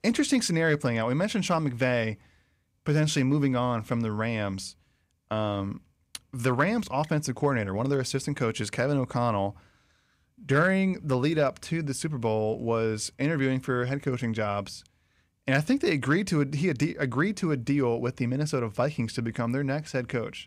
Interesting scenario playing out. We mentioned Sean McVay potentially moving on from the Rams. Um, the Rams' offensive coordinator, one of their assistant coaches, Kevin O'Connell, during the lead up to the Super Bowl, was interviewing for head coaching jobs, and I think they agreed to a he ad- agreed to a deal with the Minnesota Vikings to become their next head coach.